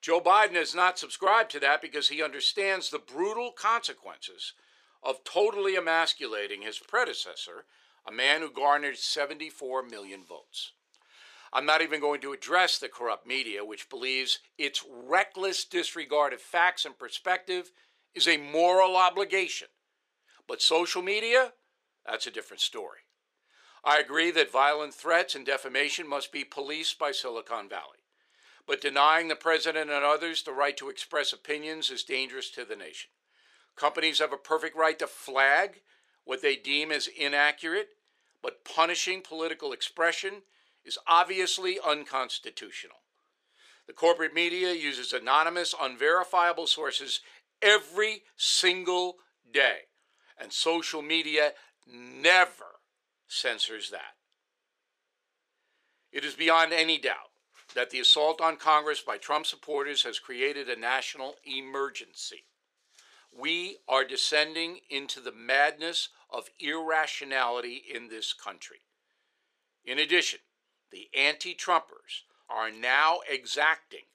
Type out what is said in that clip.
Joe Biden has not subscribed to that because he understands the brutal consequences of totally emasculating his predecessor, a man who garnered 74 million votes. I'm not even going to address the corrupt media, which believes its reckless disregard of facts and perspective is a moral obligation. But social media, that's a different story. I agree that violent threats and defamation must be policed by Silicon Valley. But denying the president and others the right to express opinions is dangerous to the nation. Companies have a perfect right to flag what they deem as inaccurate, but punishing political expression. Is obviously unconstitutional. The corporate media uses anonymous, unverifiable sources every single day, and social media never censors that. It is beyond any doubt that the assault on Congress by Trump supporters has created a national emergency. We are descending into the madness of irrationality in this country. In addition, the anti Trumpers are now exacting